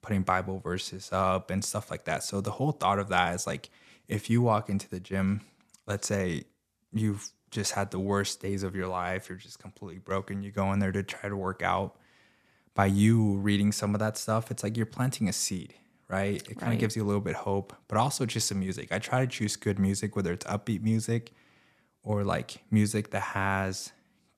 putting bible verses up and stuff like that. So the whole thought of that is like if you walk into the gym, let's say you've just had the worst days of your life, you're just completely broken, you go in there to try to work out, by you reading some of that stuff, it's like you're planting a seed, right? It right. kind of gives you a little bit of hope, but also just some music. I try to choose good music whether it's upbeat music or like music that has